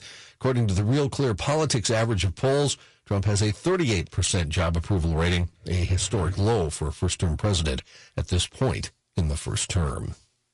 according to the real clear politics average of polls trump has a 38% job approval rating a historic low for a first term president at this point in the first term